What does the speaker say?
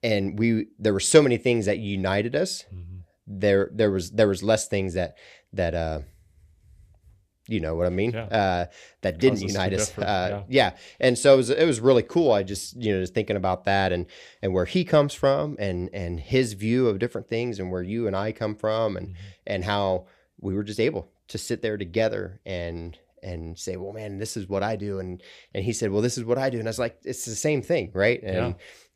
and we there were so many things that united us mm-hmm. there there was there was less things that that uh you know what i mean yeah. uh, that it didn't us unite us uh, yeah. yeah and so it was it was really cool i just you know just thinking about that and and where he comes from and and his view of different things and where you and i come from and mm-hmm. and how we were just able to sit there together and and say, well, man, this is what I do. And and he said, well, this is what I do. And I was like, it's the same thing, right? And yeah.